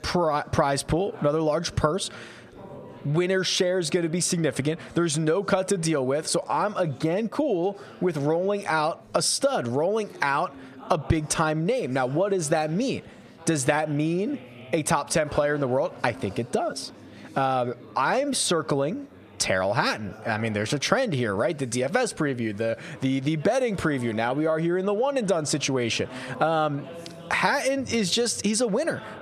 pri- prize pool, another large purse. Winner share is going to be significant. There's no cut to deal with, so I'm again cool with rolling out a stud, rolling out a big time name. Now, what does that mean? Does that mean a top ten player in the world? I think it does. Uh, I'm circling terrell hatton i mean there's a trend here right the dfs preview the the the betting preview now we are here in the one and done situation um hatton is just he's a winner